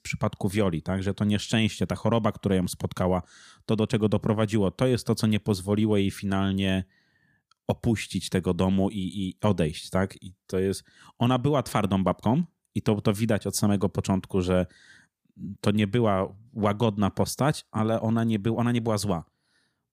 przypadku Wioli. Tak? że to nieszczęście, ta choroba, która ją spotkała, to do czego doprowadziło, to jest to, co nie pozwoliło jej finalnie opuścić tego domu i, i odejść. Tak? I to jest, ona była twardą babką i to, to widać od samego początku, że to nie była łagodna postać, ale ona nie, był, ona nie była zła.